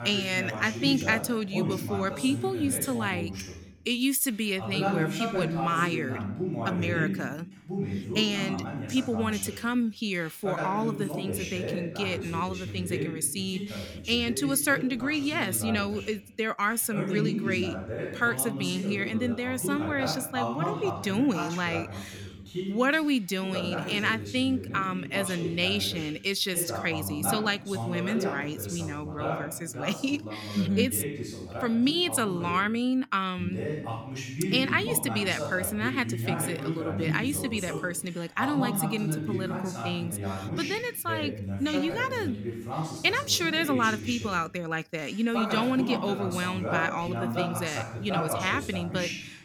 and i think i told you before people used to like it used to be a thing where people admired america and mm-hmm people wanted to come here for all of the things that they can get and all of the things they can receive and to a certain degree yes you know it, there are some really great perks of being here and then there are some where it's just like what are we doing like what are we doing and i think um as a nation it's just crazy so like with women's rights we know roe versus wade mm-hmm. it's for me it's alarming um and i used to be that person and i had to fix it a little bit i used to be that person to be like i don't like to get into political things but then it's like you no know, you gotta and i'm sure there's a lot of people out there like that you know you don't want to get overwhelmed by all of the things that you know is happening but